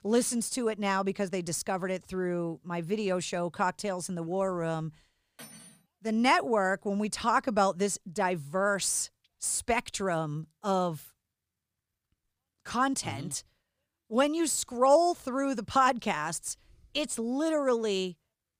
listens to it now because they discovered it through my video show, Cocktails in the War Room, the network, when we talk about this diverse spectrum of content, mm-hmm. when you scroll through the podcasts, it's literally